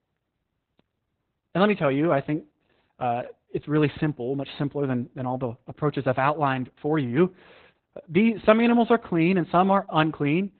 And let me tell you, I think uh, it's really simple, much simpler than, than all the approaches I've outlined for you. The, some animals are clean and some are unclean.